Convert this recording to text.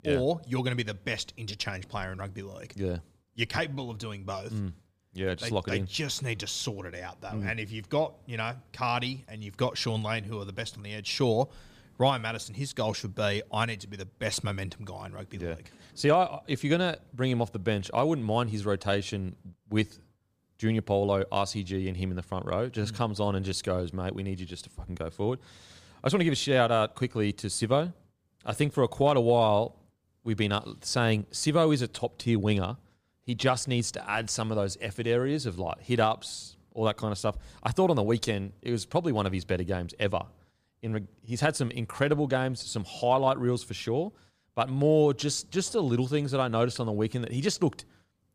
Or yeah. you're gonna be the best interchange player in rugby league. Yeah. You're capable of doing both. Mm. Yeah, just they, lock it. They in. just need to sort it out though. Mm. And if you've got, you know, Cardi and you've got Sean Lane who are the best on the edge, sure. Ryan Madison, his goal should be I need to be the best momentum guy in rugby yeah. league. See I, if you're gonna bring him off the bench, I wouldn't mind his rotation with Junior Polo, RCG, and him in the front row just mm-hmm. comes on and just goes, mate, we need you just to fucking go forward. I just want to give a shout out quickly to Sivo. I think for a, quite a while we've been saying Sivo is a top tier winger. He just needs to add some of those effort areas of like hit ups, all that kind of stuff. I thought on the weekend it was probably one of his better games ever. In re- he's had some incredible games, some highlight reels for sure, but more just, just the little things that I noticed on the weekend that he just looked.